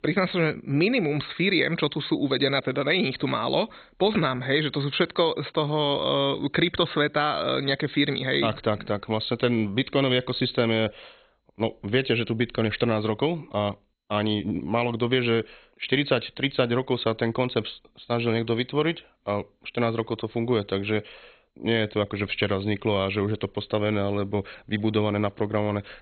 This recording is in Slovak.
priznám sa, že minimum z firiem, čo tu sú uvedené, teda na nich tu málo, poznám, hej, že to sú všetko z toho uh, kryptosveta sveta uh, nejaké firmy, hej. Tak, tak, tak. Vlastne ten bitcoinový ekosystém je, no viete, že tu bitcoin je 14 rokov a ani málo kto vie, že 40-30 rokov sa ten koncept snažil niekto vytvoriť a 14 rokov to funguje. takže nie je to ako, že včera vzniklo a že už je to postavené alebo vybudované, naprogramované.